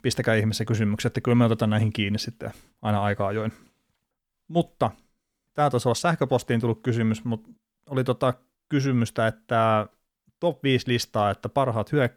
pistäkää ihmisessä kysymyksiä, että kyllä me otetaan näihin kiinni sitten aina aika ajoin. Mutta tämä tosiaan sähköpostiin tullut kysymys, mutta oli tota kysymystä, että top 5 listaa, että parhaat